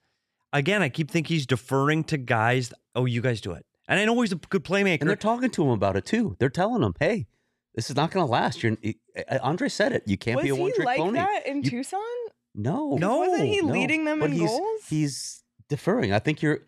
Again, I keep thinking he's deferring to guys. Oh, you guys do it, and I know he's a good playmaker. And they're talking to him about it too. They're telling him, "Hey, this is not going to last." You're you, Andre said it. You can't was be a one trick like pony that in you, Tucson. No, no, wasn't he no. leading them but in he's, goals? He's deferring i think you're